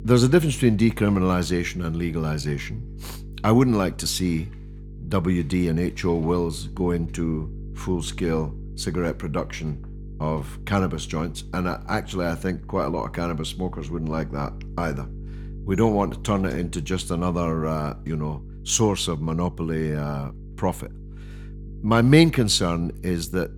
there's a difference between decriminalization and legalization I wouldn't like to see WD and HO wills go into full scale cigarette production of cannabis joints and actually I think quite a lot of cannabis smokers wouldn't like that either we don't want to turn it into just another uh, you know, source of monopoly uh, profit. My main concern is